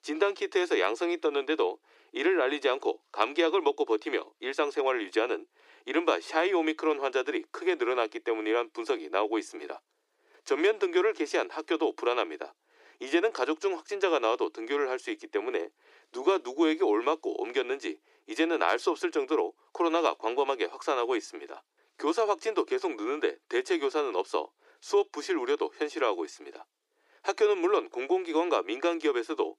진단키트에서 양성이 떴는데도 이를 날리지 않고 감기약을 먹고 버티며 일상생활을 유지하는 이른바 샤이오미크론 환자들이 크게 늘어났기 때문이란 분석이 나오고 있습니다. 전면 등교를 개시한 학교도 불안합니다. 이제는 가족 중 확진자가 나와도 등교를 할수 있기 때문에 누가 누구에게 올맞고 옮겼는지 이제는 알수 없을 정도로 코로나가 광범하게 확산하고 있습니다. 교사 확진도 계속 늦는데 대체 교사는 없어 수업 부실 우려도 현실화하고 있습니다. 학교는 물론 공공기관과 민간기업에서도